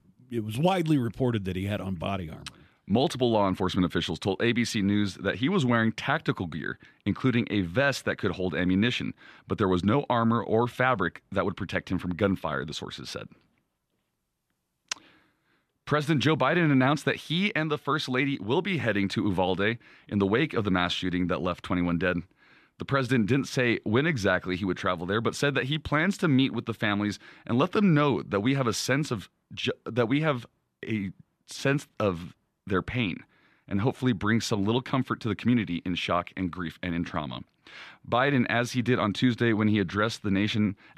it was widely reported that he had on body armor multiple law enforcement officials told abc news that he was wearing tactical gear including a vest that could hold ammunition but there was no armor or fabric that would protect him from gunfire the sources said President Joe Biden announced that he and the first lady will be heading to Uvalde in the wake of the mass shooting that left 21 dead. The president didn't say when exactly he would travel there but said that he plans to meet with the families and let them know that we have a sense of ju- that we have a sense of their pain and hopefully bring some little comfort to the community in shock and grief and in trauma biden as he did on tuesday when he addressed the nation